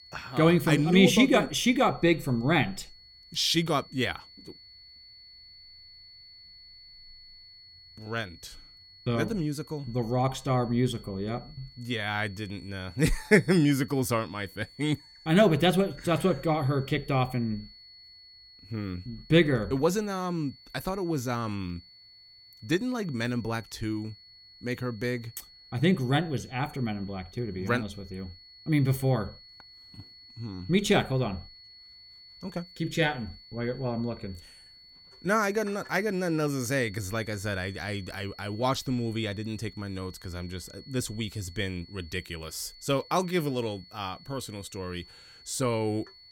going from uh, I, I mean she got she got big from Rent. She got yeah. Rent. The, the musical, the rock star musical. yeah yeah, I didn't know. Musicals aren't my thing, I know, but that's what that's what got her kicked off and hmm. bigger. It wasn't, um, I thought it was, um, didn't like Men in Black 2 make her big? I think Rent was after Men in Black 2, to be Rent. honest with you. I mean, before hmm. Let me, check. Hold on, okay, keep chatting while I'm looking. No, I got no, I got nothing else to say because like I said, I, I, I watched the movie. I didn't take my notes because I'm just this week has been ridiculous. So I'll give a little uh, personal story. So